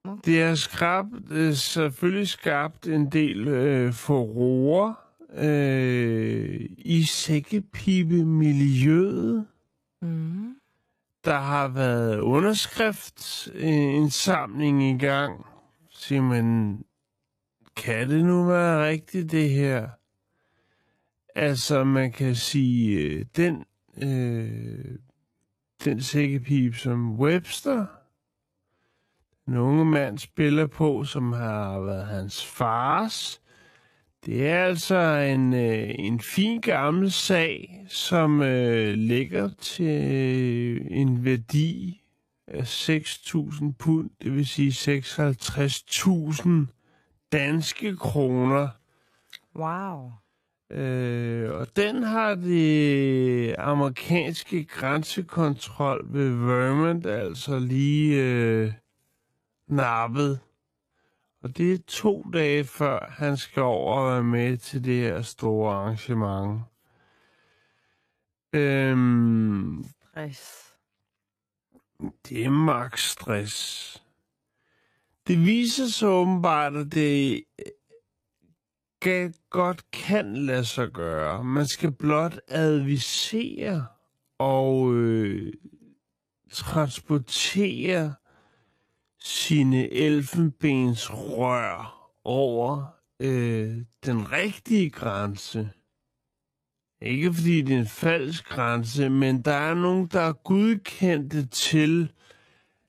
Det har skrab, selvfølgelig skabt en del øh, forroer øh, i miljøet, mm-hmm. Der har været underskrift, øh, en samling i gang. Så siger man, kan det nu være rigtigt det her? Altså man kan sige, den, øh, den sækkepipe som Webster, den unge mand spiller på, som har været hans fars, det er altså en, øh, en fin gammel sag, som øh, ligger til øh, en værdi af 6.000 pund, det vil sige 56.000 danske kroner. Wow. Øh, og den har det amerikanske grænsekontrol ved Vermont altså lige øh, nappet. Og det er to dage før, han skal over og være med til det her store arrangement. Øhm, stress. Det er max stress. Det viser sig åbenbart, at det godt kan lade sig gøre. Man skal blot advisere og øh, transportere sine elfenbensrør over øh, den rigtige grænse. Ikke fordi det er en falsk grænse, men der er nogen, der er gudkendte til